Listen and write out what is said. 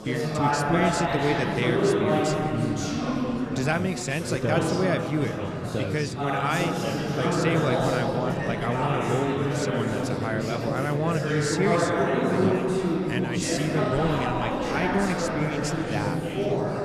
to experience it the way that they're experiencing it. Mm. Does that yep. make sense? It like does. that's the way I view it. it does. Because when I like say like when I want like I want to roll with someone that's a higher level and I want to be serious about it. Like yep. and I see them rolling and I'm like, I don't experience that